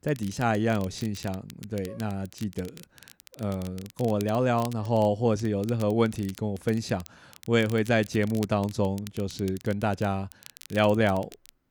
在底下一样有信箱。对，那记得呃跟我聊聊，然后或者是有任何问题跟我分享，我也会在节目当中就是跟大家聊聊。